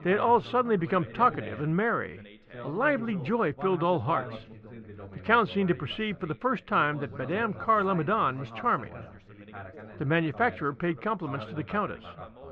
They had all suddenly become talkative and merry. A lively joy filled all hearts. The count seemed to perceive for the first time that Madame Carlamadon was charming. The manufacturer paid compliments to the Countess.